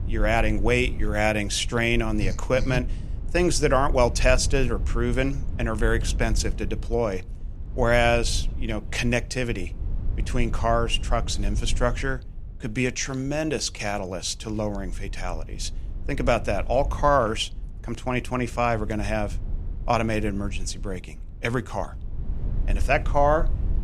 You're adding weight, you're adding strain on the mm-hmm. equipment, things that aren't well tested or proven and are very expensive to deploy. Whereas, you know, connectivity between cars, trucks, and infrastructure could be a tremendous catalyst to lowering fatalities. Think about that. All cars come 2025 are going to have automated emergency braking. Every car. And if that car